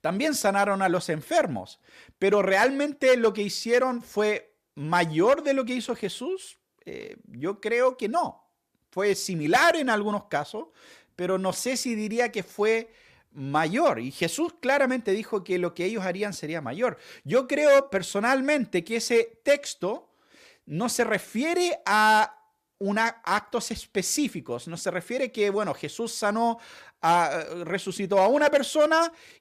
También sanaron a los enfermos. Pero ¿realmente lo que hicieron fue mayor de lo que hizo Jesús? Eh, yo creo que no. Fue similar en algunos casos, pero no sé si diría que fue... Mayor. Y Jesús claramente dijo que lo que ellos harían sería mayor. Yo creo personalmente que ese texto no se refiere a, una, a actos específicos, no se refiere que, bueno, Jesús sanó, a, resucitó a una persona